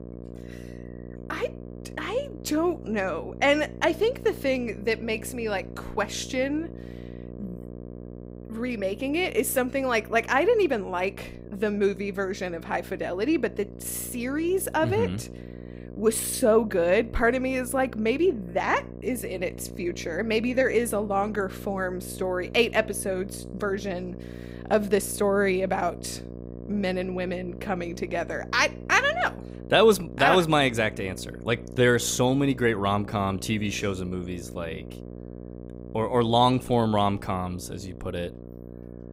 I, I don't know and i think the thing that makes me like question remaking it is something like like i didn't even like the movie version of high fidelity but the series of mm-hmm. it was so good part of me is like maybe that is in its future maybe there is a longer form story eight episodes version of this story about men and women coming together i i don't know that was that was know. my exact answer like there are so many great rom-com tv shows and movies like or or long form rom-coms as you put it